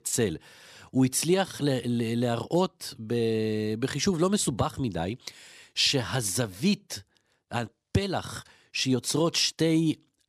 הוא הצליח ל- ל- להראות ב- בחישוב לא מסובך מדי שהזווית, הפלח שיוצרות שתי